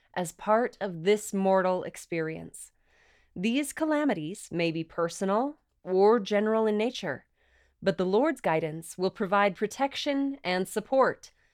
as part of this mortal experience. These calamities may be personal or general in nature, but the Lord's guidance will provide protection and support